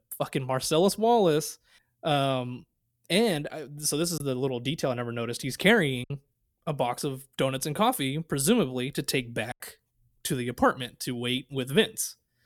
fucking marcellus wallace um, and I, so this is the little detail I never noticed. He's carrying a box of donuts and coffee, presumably to take back to the apartment to wait with Vince.